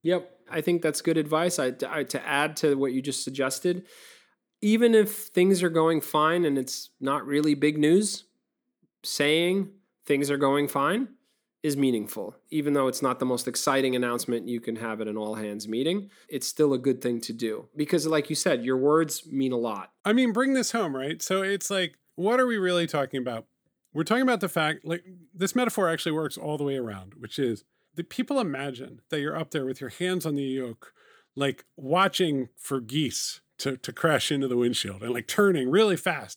Yep. I think that's good advice. I to, I to add to what you just suggested. Even if things are going fine and it's not really big news, saying things are going fine is meaningful. Even though it's not the most exciting announcement you can have at an all hands meeting, it's still a good thing to do because, like you said, your words mean a lot. I mean, bring this home, right? So it's like, what are we really talking about? We're talking about the fact. Like this metaphor actually works all the way around, which is. People imagine that you're up there with your hands on the yoke, like watching for geese to to crash into the windshield and like turning really